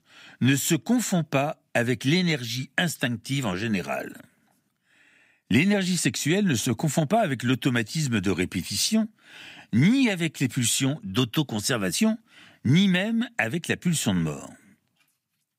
ne se confond pas avec l'énergie instinctive en général. L'énergie sexuelle ne se confond pas avec l'automatisme de répétition, ni avec les pulsions d'autoconservation, ni même avec la pulsion de mort.